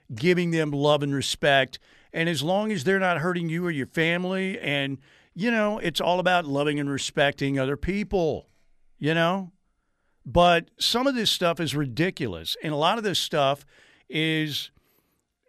giving them love and respect and as long as they're not hurting you or your family and you know it's all about loving and respecting other people you know but some of this stuff is ridiculous and a lot of this stuff is